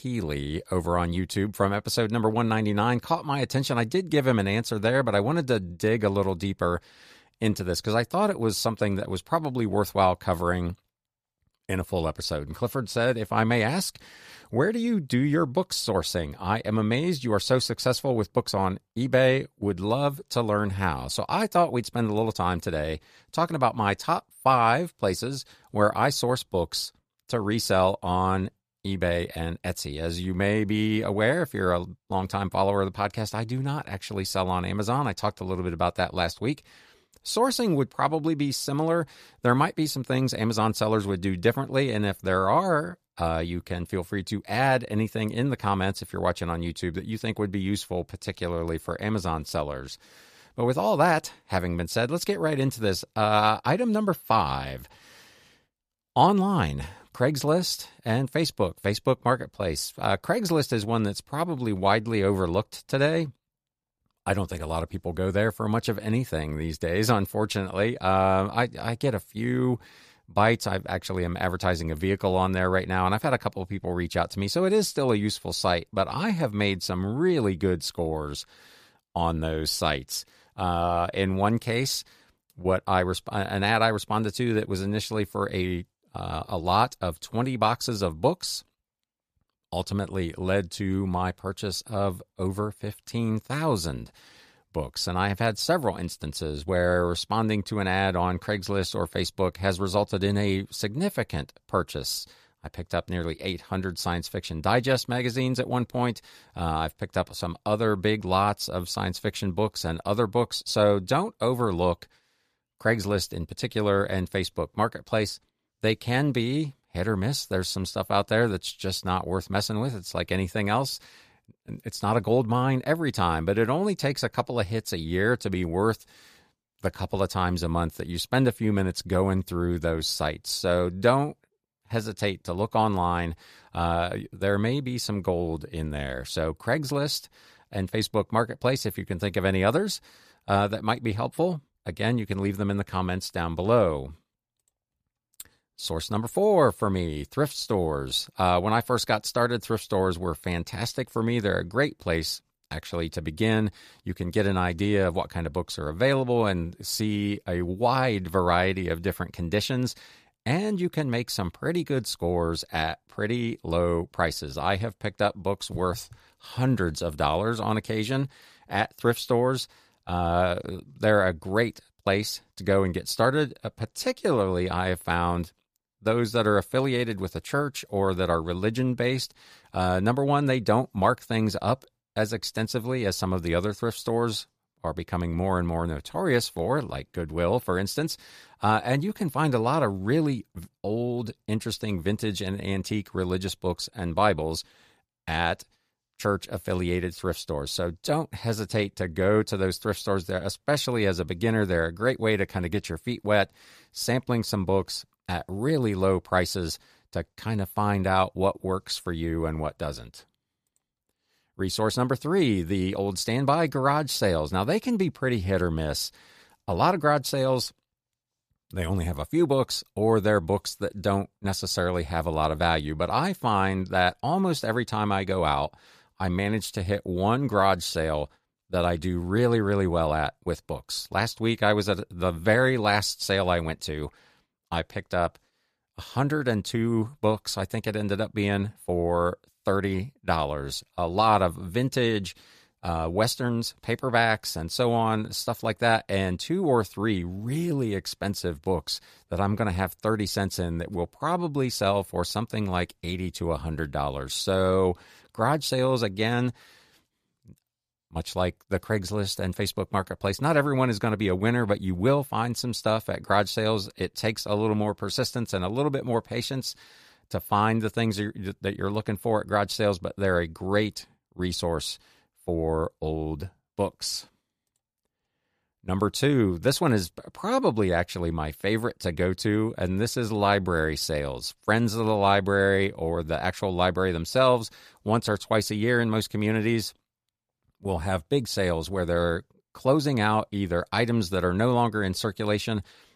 over on youtube from episode number 199 caught my attention i did give him an answer there but i wanted to dig a little deeper into this because i thought it was something that was probably worthwhile covering in a full episode. And Clifford said, If I may ask, where do you do your book sourcing? I am amazed you are so successful with books on eBay. Would love to learn how. So I thought we'd spend a little time today talking about my top five places where I source books to resell on eBay and Etsy. As you may be aware, if you're a longtime follower of the podcast, I do not actually sell on Amazon. I talked a little bit about that last week. Sourcing would probably be similar. There might be some things Amazon sellers would do differently. And if there are, uh, you can feel free to add anything in the comments if you're watching on YouTube that you think would be useful, particularly for Amazon sellers. But with all that having been said, let's get right into this. Uh, item number five online, Craigslist, and Facebook, Facebook Marketplace. Uh, Craigslist is one that's probably widely overlooked today. I don't think a lot of people go there for much of anything these days. Unfortunately, uh, I, I get a few bites. I actually am advertising a vehicle on there right now, and I've had a couple of people reach out to me. So it is still a useful site. But I have made some really good scores on those sites. Uh, in one case, what I resp- an ad I responded to that was initially for a uh, a lot of twenty boxes of books. Ultimately, led to my purchase of over 15,000 books. And I have had several instances where responding to an ad on Craigslist or Facebook has resulted in a significant purchase. I picked up nearly 800 science fiction digest magazines at one point. Uh, I've picked up some other big lots of science fiction books and other books. So don't overlook Craigslist in particular and Facebook Marketplace. They can be. Hit or miss. There's some stuff out there that's just not worth messing with. It's like anything else. It's not a gold mine every time, but it only takes a couple of hits a year to be worth the couple of times a month that you spend a few minutes going through those sites. So don't hesitate to look online. Uh, there may be some gold in there. So, Craigslist and Facebook Marketplace, if you can think of any others uh, that might be helpful, again, you can leave them in the comments down below. Source number four for me thrift stores. Uh, When I first got started, thrift stores were fantastic for me. They're a great place actually to begin. You can get an idea of what kind of books are available and see a wide variety of different conditions, and you can make some pretty good scores at pretty low prices. I have picked up books worth hundreds of dollars on occasion at thrift stores. Uh, They're a great place to go and get started. Uh, Particularly, I have found those that are affiliated with a church or that are religion based. Uh, number one, they don't mark things up as extensively as some of the other thrift stores are becoming more and more notorious for, like Goodwill, for instance. Uh, and you can find a lot of really old, interesting, vintage, and antique religious books and Bibles at church affiliated thrift stores. So don't hesitate to go to those thrift stores there, especially as a beginner. They're a great way to kind of get your feet wet, sampling some books. At really low prices to kind of find out what works for you and what doesn't. Resource number three the old standby garage sales. Now, they can be pretty hit or miss. A lot of garage sales, they only have a few books or they're books that don't necessarily have a lot of value. But I find that almost every time I go out, I manage to hit one garage sale that I do really, really well at with books. Last week, I was at the very last sale I went to. I picked up 102 books, I think it ended up being for $30. A lot of vintage uh, Westerns, paperbacks, and so on, stuff like that. And two or three really expensive books that I'm going to have 30 cents in that will probably sell for something like $80 to $100. So, garage sales again. Much like the Craigslist and Facebook Marketplace. Not everyone is going to be a winner, but you will find some stuff at garage sales. It takes a little more persistence and a little bit more patience to find the things that you're looking for at garage sales, but they're a great resource for old books. Number two, this one is probably actually my favorite to go to, and this is library sales. Friends of the library or the actual library themselves, once or twice a year in most communities. Will have big sales where they're closing out either items that are no longer in circulation